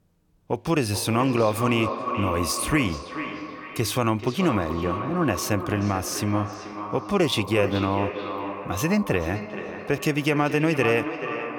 oppure se sono anglofoni, Noise 3, che suona un pochino meglio ma non è sempre il massimo. Oppure ci chiedono: Ma siete in tre? Eh? Perché vi chiamate noi tre?